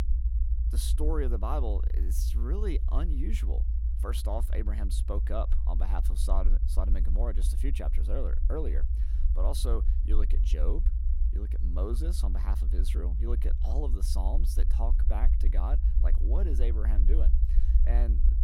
the story of the Bible, it's really unusual. First off, Abraham spoke up on behalf of Sodom, Sodom and Gomorrah just a few chapters earlier, earlier. but also you look at Job. You look at Moses on behalf of Israel. You look at all of the Psalms that talk back to God. Like, what is Abraham doing? And